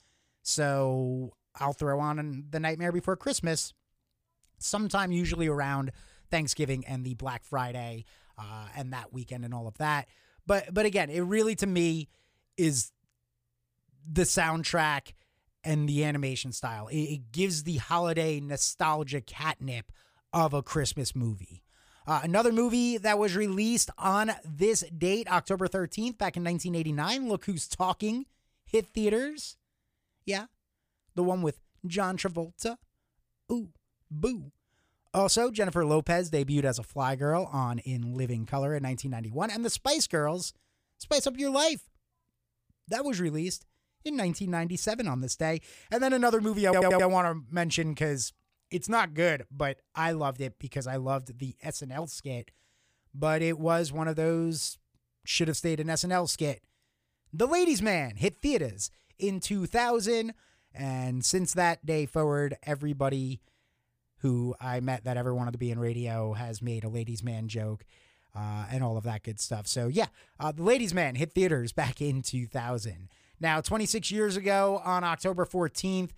So I'll throw on the Nightmare Before Christmas sometime, usually around Thanksgiving and the Black Friday uh, and that weekend and all of that. But but again, it really to me is the soundtrack and the animation style. It, it gives the holiday nostalgia catnip of a Christmas movie. Uh, another movie that was released on this date, October 13th, back in 1989, Look Who's Talking, hit theaters. Yeah, the one with John Travolta. Ooh, boo. Also, Jennifer Lopez debuted as a fly girl on In Living Color in 1991. And the Spice Girls, Spice Up Your Life, that was released in 1997 on this day. And then another movie I want to mention because. It's not good, but I loved it because I loved the SNL skit. But it was one of those, should have stayed an SNL skit. The ladies man hit theaters in 2000. And since that day forward, everybody who I met that ever wanted to be in radio has made a ladies man joke uh, and all of that good stuff. So, yeah, uh, the ladies man hit theaters back in 2000. Now, 26 years ago on October 14th,